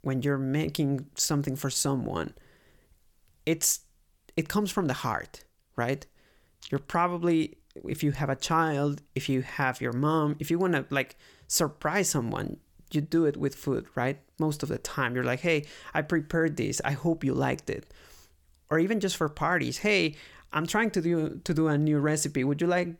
when you're making something for someone it's it comes from the heart, right? You're probably if you have a child, if you have your mom, if you wanna like surprise someone, you do it with food, right? Most of the time. You're like, hey, I prepared this. I hope you liked it. Or even just for parties, hey, I'm trying to do to do a new recipe. Would you like